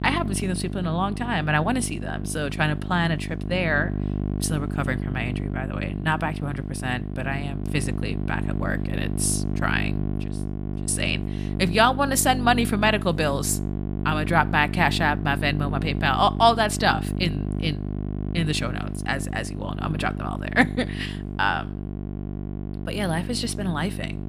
i haven't seen those people in a long time and i want to see them so trying to plan a trip there I'm still recovering from my injury by the way not back to 100% but i am physically back at work and it's trying just just saying if y'all want to send money for medical bills i'ma drop my cash app my Venmo, my paypal all, all that stuff in in in the show notes as as you all know, i'ma drop them all there um but yeah life has just been a life thing